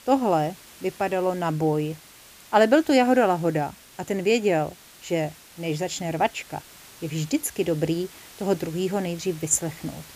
tohle vypadalo na boj. Ale byl tu jahoda lahoda a ten věděl, že než začne rvačka, je vždycky dobrý toho druhýho nejdřív vyslechnout.